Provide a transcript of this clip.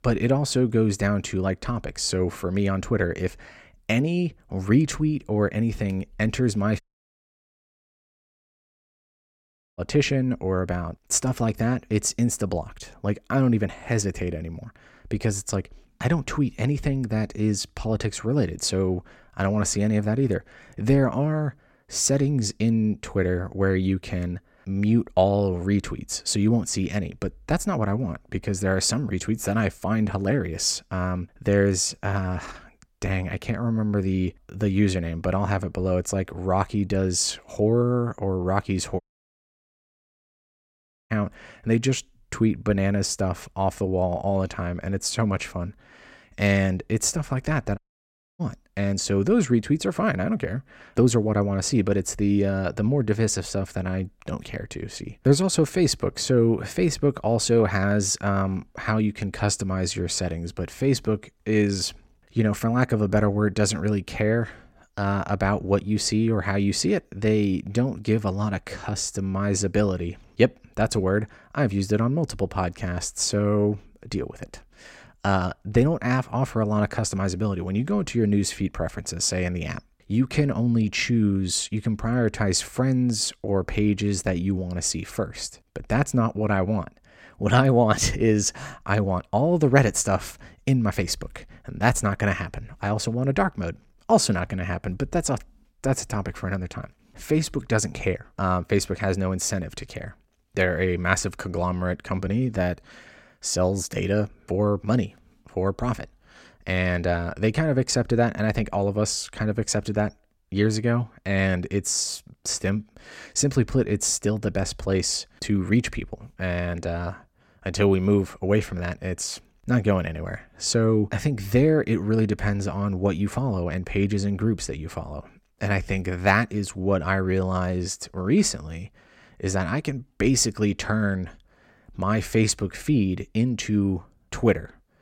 But it also goes down to like topics. So for me on Twitter, if any retweet or anything enters my politician or about stuff like that, it's insta blocked. Like I don't even hesitate anymore because it's like, I don't tweet anything that is politics related, so I don't want to see any of that either. There are settings in Twitter where you can mute all retweets, so you won't see any. But that's not what I want because there are some retweets that I find hilarious. Um, there's, uh, dang, I can't remember the the username, but I'll have it below. It's like Rocky does horror or Rocky's horror account, and they just tweet bananas stuff off the wall all the time, and it's so much fun. And it's stuff like that that want. And so those retweets are fine. I don't care. Those are what I want to see, but it's the, uh, the more divisive stuff that I don't care to see. There's also Facebook. So Facebook also has um, how you can customize your settings, but Facebook is, you know, for lack of a better word, doesn't really care uh, about what you see or how you see it. They don't give a lot of customizability. Yep, that's a word. I've used it on multiple podcasts, so deal with it. Uh, they don't aff- offer a lot of customizability when you go into your newsfeed preferences say in the app you can only choose you can prioritize friends or pages that you want to see first but that's not what I want what I want is I want all the reddit stuff in my Facebook and that's not going to happen I also want a dark mode also not going to happen but that's a that's a topic for another time Facebook doesn't care uh, Facebook has no incentive to care they're a massive conglomerate company that, sells data for money for profit and uh, they kind of accepted that and i think all of us kind of accepted that years ago and it's simply put it's still the best place to reach people and uh, until we move away from that it's not going anywhere so i think there it really depends on what you follow and pages and groups that you follow and i think that is what i realized recently is that i can basically turn my Facebook feed into Twitter,